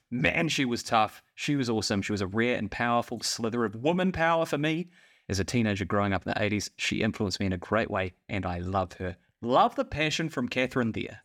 Man, she was tough. She was awesome. She was a rare and powerful slither of woman power for me. As a teenager growing up in the 80s, she influenced me in a great way, and I love her. Love the passion from Catherine there.